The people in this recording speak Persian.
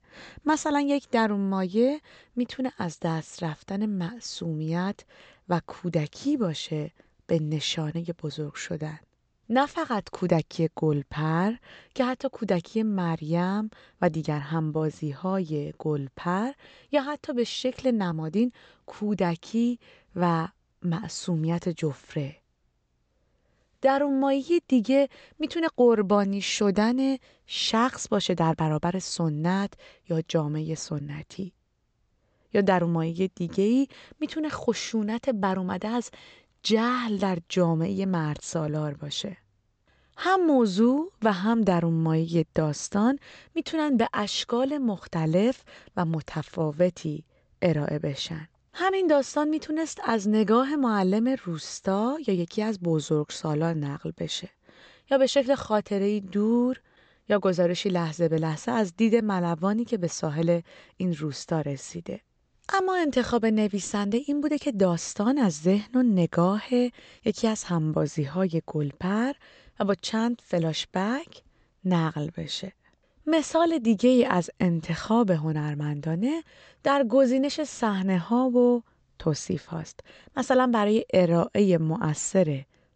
مثلا یک درون مایه میتونه از دست رفتن معصومیت و کودکی باشه به نشانه بزرگ شدن نه فقط کودکی گلپر که حتی کودکی مریم و دیگر همبازی های گلپر یا حتی به شکل نمادین کودکی و معصومیت جفره در اون دیگه میتونه قربانی شدن شخص باشه در برابر سنت یا جامعه سنتی یا در اون مایی دیگه میتونه خشونت برآمده از جهل در جامعه مرد سالار باشه هم موضوع و هم در اون داستان میتونن به اشکال مختلف و متفاوتی ارائه بشن همین داستان میتونست از نگاه معلم روستا یا یکی از بزرگ نقل بشه یا به شکل خاطره دور یا گزارشی لحظه به لحظه از دید ملوانی که به ساحل این روستا رسیده. اما انتخاب نویسنده این بوده که داستان از ذهن و نگاه یکی از همبازی های گلپر و با چند فلاشبک نقل بشه. مثال دیگه از انتخاب هنرمندانه در گزینش صحنه ها و توصیف است. مثلا برای ارائه مؤثر